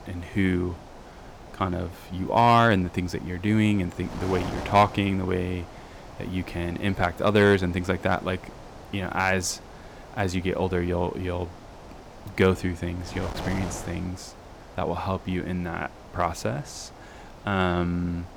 in who kind of you are and the things that you're doing and th- the way you're talking the way that you can impact others and things like that like you know as as you get older you'll you'll go through things you'll experience things that will help you in that process um